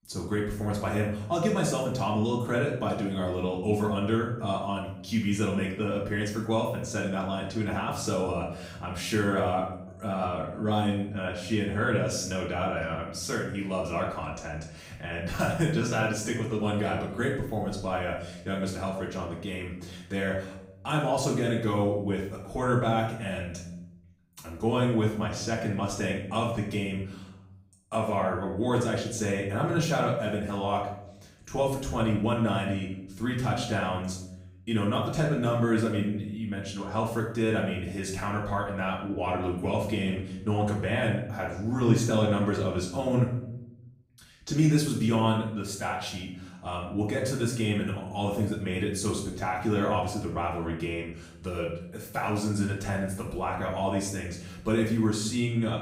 so great performance by him. I'll give myself and Tom a little credit by doing our little over/under uh, on QBs that'll make the appearance for Guelph and setting that line at two and a half. So uh, I'm sure uh, uh, Ryan uh, Sheehan heard us. No doubt, I, I'm certain he loves our content and just had to stick with the one guy. But great performance by uh, Young Mister Helfrich on the game there. I'm also going to go with a quarterback, and I'm going with my second Mustang of the game, of our rewards, I should say. And I'm going to shout out Evan Hillock, 12 for 20, 190, three touchdowns. You know, not the type of numbers. I mean, you mentioned what Helfrick did. I mean, his counterpart in that Waterloo Guelph game, Nolan Caban, had really stellar numbers of his own to me this was beyond the stat sheet um, we'll get to this game and all the things that made it so spectacular obviously the rivalry game the thousands in attendance the blackout all these things but if you were seeing